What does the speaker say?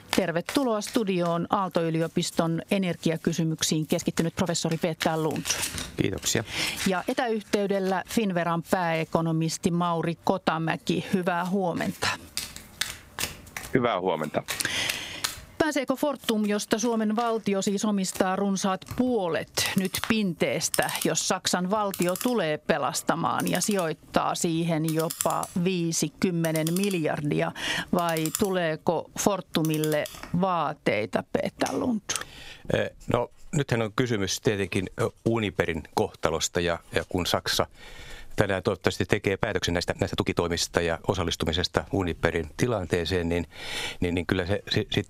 Tervetuloa studioon Aaltoyliopiston energiakysymyksiin keskittynyt professori Peter Lund. Kiitoksia. Ja etäyhteydellä Finveran pääekonomisti Mauri Kotamäki. Hyvää huomenta. Hyvää huomenta. Pääseekö Fortum, josta Suomen valtio siis omistaa runsaat puolet nyt pinteestä, jos Saksan valtio tulee pelastamaan ja sijoittaa siihen jopa 50 miljardia, vai tuleeko Fortumille vaateita, Peter eh, No Nythän on kysymys tietenkin Uniperin kohtalosta ja kun Saksa tänään toivottavasti tekee päätöksen näistä, näistä tukitoimista ja osallistumisesta Uniperin tilanteeseen, niin, niin, niin kyllä se,